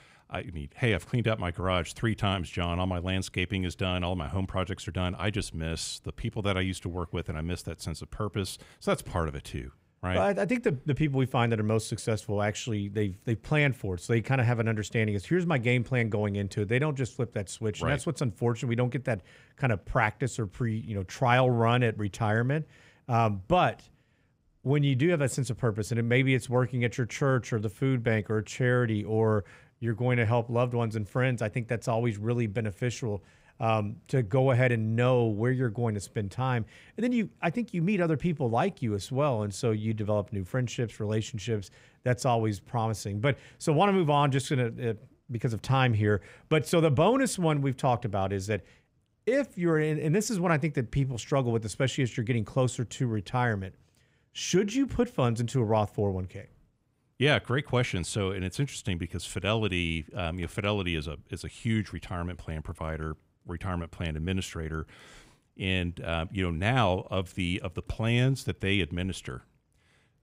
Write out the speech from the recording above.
I mean, hey, I've cleaned up my garage three times, John. All my landscaping is done. All my home projects are done. I just miss the people that I used to work with, and I miss that sense of purpose. So that's part of it too, right? I, I think the, the people we find that are most successful actually they they plan for it, so they kind of have an understanding. Is here's my game plan going into it. They don't just flip that switch. and right. That's what's unfortunate. We don't get that kind of practice or pre you know trial run at retirement. Um, but when you do have that sense of purpose, and it, maybe it's working at your church or the food bank or a charity or you're going to help loved ones and friends. I think that's always really beneficial um, to go ahead and know where you're going to spend time. And then you. I think you meet other people like you as well. And so you develop new friendships, relationships. That's always promising. But so want to move on just gonna, uh, because of time here. But so the bonus one we've talked about is that if you're in, and this is what I think that people struggle with, especially as you're getting closer to retirement, should you put funds into a Roth 401k? Yeah, great question. So and it's interesting, because fidelity, um, you know, fidelity is a is a huge retirement plan provider, retirement plan administrator. And, uh, you know, now of the of the plans that they administer,